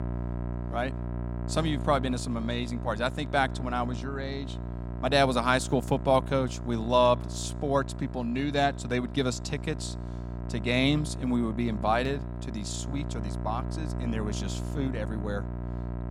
Right? Some of you've probably been to some amazing parties. I think back to when I was your age. My dad was a high school football coach. We loved sports, people knew that, so they would give us tickets to games and we would be invited to these suites or these boxes and there was just food everywhere.